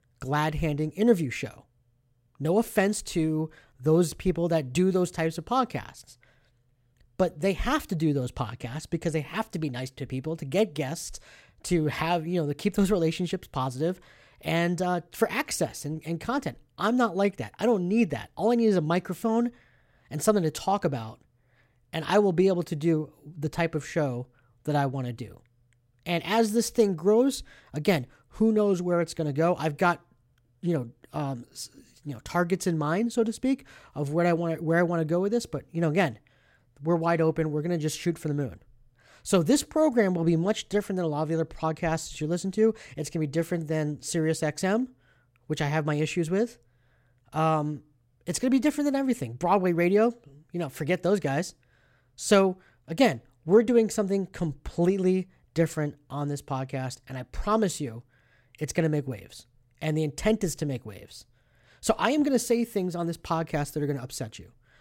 glad handing interview show. No offense to those people that do those types of podcasts. But they have to do those podcasts because they have to be nice to people, to get guests to have you know to keep those relationships positive and uh, for access and, and content. I'm not like that. I don't need that. All I need is a microphone and something to talk about and I will be able to do the type of show that I want to do. And as this thing grows, again, who knows where it's going to go? I've got you know um, you know targets in mind so to speak, of where I want where I want to go with this, but you know again, we're wide open. We're going to just shoot for the moon. So this program will be much different than a lot of the other podcasts that you listen to. It's going to be different than Sirius XM, which I have my issues with. Um, it's going to be different than everything. Broadway radio, you know, forget those guys. So again, we're doing something completely different on this podcast. And I promise you, it's going to make waves. And the intent is to make waves. So I am going to say things on this podcast that are going to upset you.